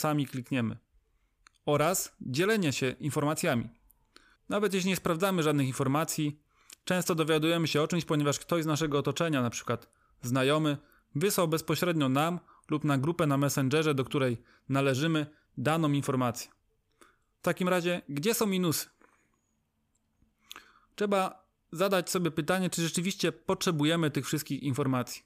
sami klikniemy oraz dzielenie się informacjami. Nawet jeśli nie sprawdzamy żadnych informacji, często dowiadujemy się o czymś, ponieważ ktoś z naszego otoczenia, na przykład znajomy, wysłał bezpośrednio nam lub na grupę na Messengerze, do której należymy, daną informację. W takim razie, gdzie są minusy? Trzeba zadać sobie pytanie, czy rzeczywiście potrzebujemy tych wszystkich informacji.